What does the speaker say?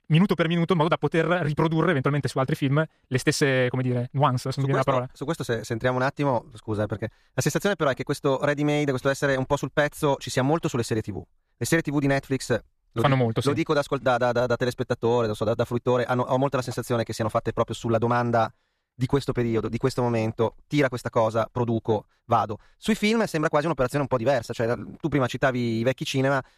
minuto per minuto in modo da poter riprodurre eventualmente su altri film le stesse, come dire, nuance adesso su mi viene questo, la parola su questo se, se entriamo un attimo scusa perché la sensazione però è che questo ready made questo essere un po' sul pezzo ci sia molto sulle serie tv le serie tv di Netflix lo, lo fanno dico, molto sì. lo dico da, da, da, da telespettatore non so, da, da fruttore hanno, ho molta la sensazione che siano fatte proprio sulla domanda di questo periodo di questo momento tira questa cosa produco Vado. Sui film sembra quasi un'operazione un po' diversa. Cioè, tu prima citavi i vecchi cinema,